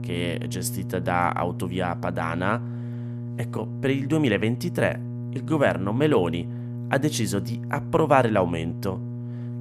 che è gestita da Autovia Padana, ecco, per il 2023 il governo Meloni ha deciso di approvare l'aumento,